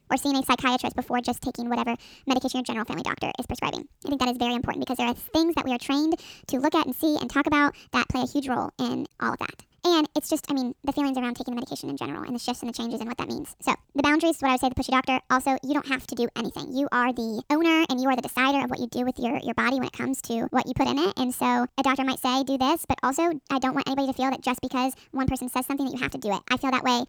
or seeing a psychiatrist before just taking whatever medication your general family doctor is prescribing i think that is very important because there are things that we are trained to look at and see and talk about that play a huge role in all of that and it's just i mean the feelings around taking the medication in general and the shifts and the changes and what that means so the boundaries is what i would say the pushy doctor also you don't have to do anything you are the owner and you are the decider of what you do with your your body when it comes to what you put in it and so a doctor might say do this but also i don't want anybody to feel that just because one person says something that you have to do it i feel that way